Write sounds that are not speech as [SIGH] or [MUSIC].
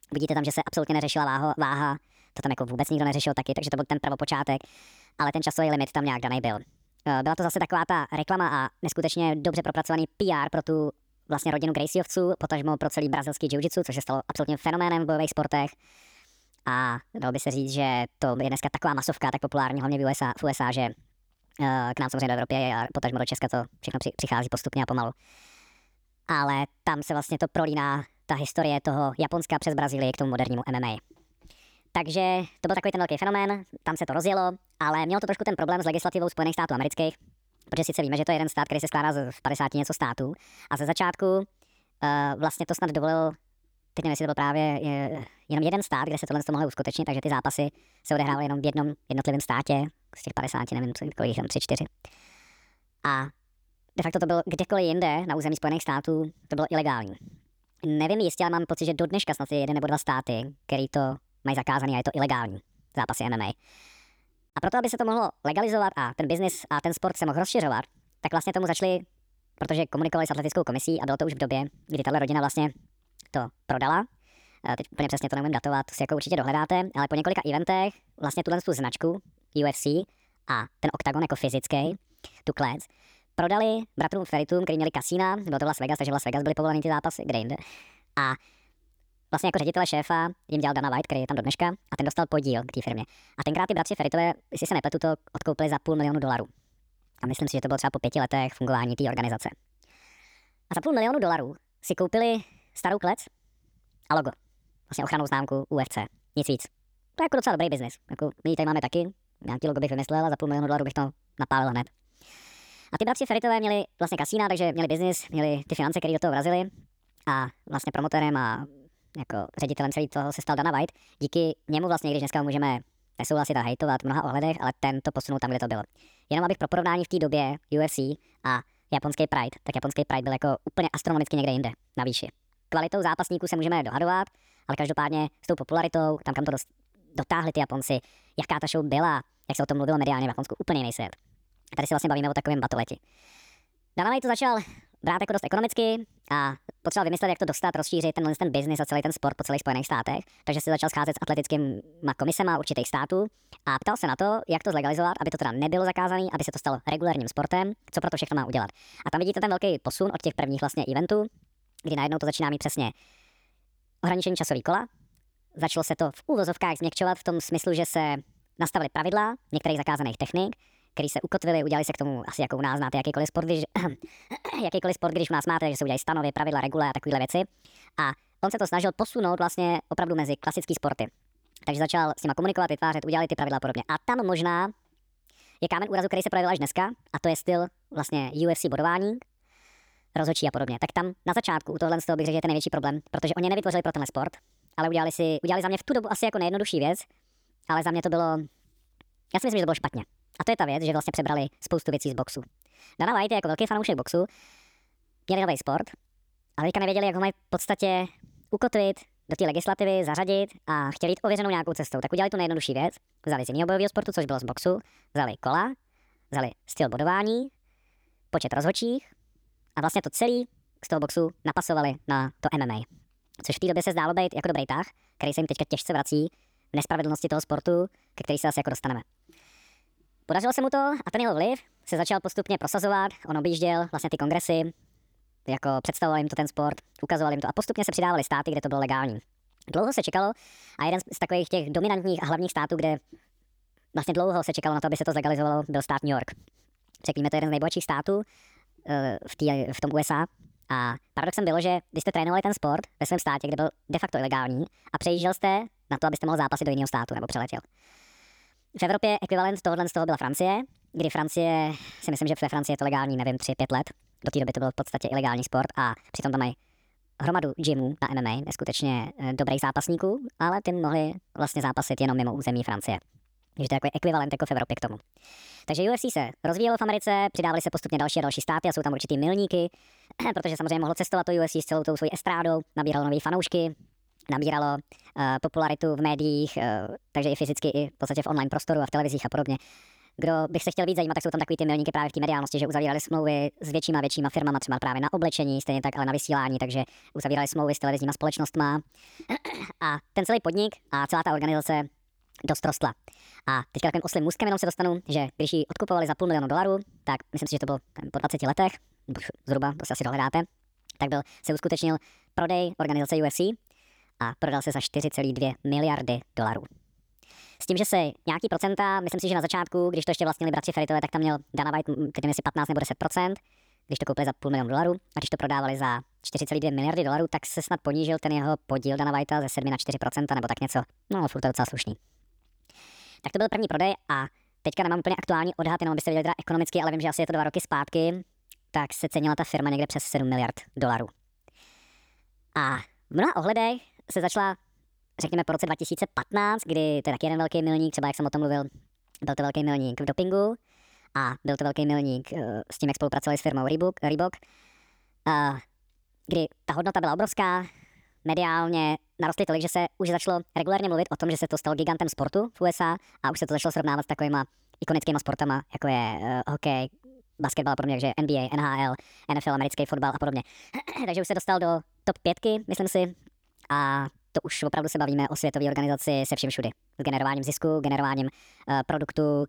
Uvidíte tam, že se absolutně neřešila váho, váha. To tam jako vůbec nikdo neřešil taky, takže to byl ten pravopočátek. Ale ten časový limit tam nějak daný byl. Byla to zase taková ta reklama a neskutečně dobře propracovaný PR pro tu vlastně rodinu Gracieovců, potažmo pro celý brazilský jiu-jitsu, což se stalo absolutním fenoménem v bojových sportech. A dalo by se říct, že to je dneska taková masovka, tak populární, hlavně v USA, v USA, že k nám samozřejmě do Evropy je a potažmo do Česka to všechno přichází postupně a pomalu. Ale tam se vlastně to prolíná ta historie toho Japonska přes Brazílii k tomu modernímu MMA. Takže to byl takový ten velký fenomén, tam se to rozjelo, ale mělo to trošku ten problém s legislativou Spojených států amerických, protože sice víme, že to je jeden stát, který se skládá z 50 něco států, a ze začátku vlastně to snad dovolilo, teď nevím, jestli to byl právě jenom jeden stát, kde se to mohlo uskutečnit, takže ty zápasy se odehrávaly jenom v jednom jednotlivém státě. Z těch padesáti, nevím, kolik jich tam tři, čtyři. A de facto to bylo kdekoliv jinde na území Spojených států, to bylo ilegální. Nevím jistě, ale mám pocit, že do dneška snad je jeden nebo dva státy, který to mají zakázané a je to ilegální zápasy MMA. A proto, aby se to mohlo legalizovat a ten biznis a ten sport se mohl rozšiřovat, tak vlastně tomu začli protože komunikovali s atletickou komisí a bylo to už v době, kdy tahle rodina vlastně to prodala. teď úplně přesně to neumím datovat, to si jako určitě dohledáte, ale po několika eventech vlastně tuhle značku UFC a ten oktagon jako fyzický, tu klec, prodali bratrům Feritum, který měli kasína, bylo to v Las Vegas, takže v Las Vegas byly povolený ty zápasy, kde jinde. A vlastně jako ředitele šéfa jim dělal Dana White, který je tam do dneška a ten dostal podíl k té firmě. A tenkrát ty bratři Feritové, jestli se nepletu, to odkoupili za půl milionu dolarů. A myslím si, že to bylo třeba po pěti letech fungování té organizace. A za půl milionu dolarů si koupili starou klec a logo. Vlastně ochranou známku UFC. Nic víc. To je jako docela dobrý biznis. Jako my tady máme taky, nějaký logo bych vymyslel a za půl milionu dolarů bych to napálil hned. A ty bratři Feritové měli vlastně kasína, takže měli biznis, měli ty finance, které do toho vrazili a vlastně promotérem a jako ředitelem celý toho se stal Dana White. Díky němu vlastně, když dneska můžeme nesouhlasit a hejtovat v mnoha ohledech, ale ten to posunul tam, kde to bylo. Jenom abych pro porovnání v té době UFC a japonský Pride, tak japonský Pride byl jako úplně astronomicky někde jinde na výši. Kvalitou zápasníků se můžeme dohadovat, ale každopádně s tou popularitou, tam kam to dost, dotáhli ty Japonci, jaká ta show byla, jak se o tom mluvilo mediálně v Japonsku, úplně jiný svět. Tady se vlastně bavíme o takovém batoleti. Danavej to začal brát jako dost ekonomicky a potřeboval vymyslet, jak to dostat, rozšířit tenhle ten biznis a celý ten sport po celých Spojených státech. Takže se začal scházet s atletickými komisema určitých států a ptal se na to, jak to zlegalizovat, aby to teda nebylo zakázané, aby se to stalo regulárním sportem, co pro to všechno má udělat. A tam vidíte ten velký posun od těch prvních vlastně eventů, kdy najednou to začíná mít přesně ohraničení časový kola, začalo se to v úvozovkách změkčovat v tom smyslu, že se nastavily pravidla některých zakázaných technik, který se ukotvili, udělali se k tomu asi jako u nás, znáte jakýkoliv sport, když, [COUGHS] jakýkoliv sport, když u nás máte, takže se udělají stanovy, pravidla, regule a takovéhle věci. A on se to snažil posunout vlastně opravdu mezi klasický sporty. Takže začal s nima komunikovat, vytvářet, udělali ty pravidla a podobně. A tam možná je kámen úrazu, který se projevil až dneska a to je styl vlastně UFC bodování, rozhočí a podobně. Tak tam na začátku u tohle z toho bych řekl, že je ten největší problém, protože oni je nevytvořili pro tenhle sport, ale udělali, si, udělali za mě v tu dobu asi jako nejjednodušší věc, ale za mě to bylo, já si myslím, že to bylo špatně. A to je ta věc, že vlastně přebrali spoustu věcí z boxu. Dana White je jako velký fanoušek boxu, měli nový sport, ale teďka nevěděli, jak ho mají v podstatě ukotvit do té legislativy, zařadit a chtěli jít ověřenou nějakou cestou. Tak udělali tu nejjednodušší věc, vzali z jiného bojového sportu, což bylo z boxu, vzali kola, vzali styl bodování, počet rozhočích a vlastně to celé z toho boxu napasovali na to MMA. Což v té době se zdálo být jako dobrý tah, který se jim teďka těžce vrací v nespravedlnosti toho sportu, ke který se asi jako dostaneme. Podařilo se mu to a ten jeho vliv se začal postupně prosazovat. On objížděl vlastně ty kongresy, jako představoval jim to ten sport, ukazoval jim to a postupně se přidávaly státy, kde to bylo legální. Dlouho se čekalo a jeden z takových těch dominantních a hlavních států, kde Vlastně dlouho se čekalo na to, aby se to zlegalizovalo, byl stát New York. Řekněme, to je jeden z nejbohatších států v, tý, v tom USA. A paradoxem bylo, že když jste trénovali ten sport ve svém státě, kde byl de facto ilegální a přejížděl jste na to, abyste mohl zápasy do jiného státu nebo přeletěl. V Evropě ekvivalent tohodlen z toho byla Francie kdy Francie, si myslím, že ve Francii je to legální, nevím, 3-5 let. Do té doby to bylo v podstatě ilegální sport a přitom tam mají hromadu gymů na MMA, neskutečně dobrých zápasníků, ale ty mohli vlastně zápasit jenom mimo území Francie. Takže to je jako ekvivalent jako v Evropě k tomu. Takže UFC se rozvíjelo v Americe, přidávaly se postupně další a další státy a jsou tam určitý milníky, protože samozřejmě mohlo cestovat to USC s celou tou svojí estrádou, nabíralo nové fanoušky, nabíralo uh, popularitu v médiích, uh, takže i fyzicky, i v podstatě v online prostoru a v televizích a podobně. Kdo bych se chtěl víc zajímat, tak jsou tam takový ty milníky právě v té mediálnosti, že uzavírali smlouvy s většíma a většíma firmama, třeba právě na oblečení, stejně tak ale na vysílání, takže uzavírali smlouvy s televizníma společnostma, a ten celý podnik a celá ta organizace dostrostla. rostla. A teďka takovým oslým můstkem jenom se dostanu, že když ji odkupovali za půl milionu dolarů, tak myslím si, že to bylo po 20 letech, zhruba, to si asi dohledáte, tak byl, se uskutečnil prodej organizace UFC a prodal se za 4,2 miliardy dolarů s tím, že se nějaký procenta, myslím si, že na začátku, když to ještě vlastnili bratři Feritové, tak tam měl Dana White, teď nevím, 15 nebo 10 procent, když to koupili za půl milionu dolarů a když to prodávali za 4,2 miliardy dolarů, tak se snad ponížil ten jeho podíl Dana White ze 7 na 4 nebo tak něco. No, furt to je docela slušný. Tak to byl první prodej a teďka nemám úplně aktuální odhad, jenom abyste viděli teda ekonomicky, ale vím, že asi je to dva roky zpátky, tak se cenila ta firma někde přes 7 miliard dolarů. A v mnoha ohledech se začala, řekněme, po roce 2015, kdy to je taky jeden velký milník, třeba jak jsem o tom mluvil, byl to velký milník v dopingu a byl to velký milník s tím, jak spolupracovali s firmou Reebok, Reebok Uh, kdy ta hodnota byla obrovská, mediálně narostly tolik, že se už začalo regulárně mluvit o tom, že se to stalo gigantem sportu v USA a už se to začalo srovnávat s takovýma ikonickýma sportama, jako je uh, hokej, basketbal a podobně, takže NBA, NHL, NFL, americký fotbal a podobně. [TĚK] takže už se dostal do top pětky, myslím si a to už opravdu se bavíme o světové organizaci se vším všudy. S generováním zisku, generováním uh, produktů,